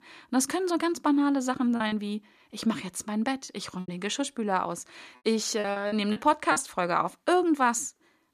Und das können so ganz banale Sachen sein wie: Ich mache jetzt mein Bett, ich räume den Geschirrspüler aus, ich äh, nehme eine Podcast-Folge auf, irgendwas,